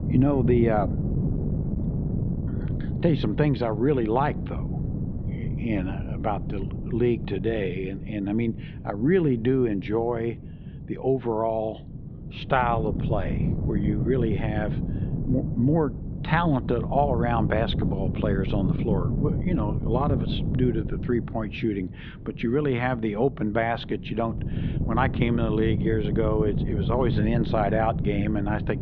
you know, the uh, I'll tell you some things I really like though. In about the league today, and, and I mean, I really do enjoy the overall style of play where you really have more, more talented all around basketball players on the floor. You know, a lot of it's due to the three point shooting, but you really have the open basket. You don't, when I came in the league years ago, it, it was always an inside out game, and I